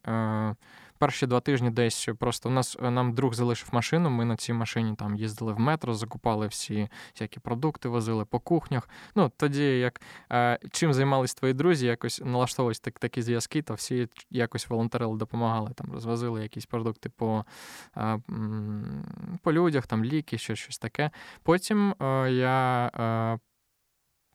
Перші два тижні десь просто у нас, нам друг залишив машину, ми на цій машині там, їздили в метро, закупали всі всякі продукти, возили по кухнях. Ну, тоді, як е, чим займалися твої друзі, якось налаштовували так, такі зв'язки, то всі якось волонтерили допомагали, там, розвозили якісь продукти по, е, по людях, там, ліки, щось, щось таке. Потім я. Е, е,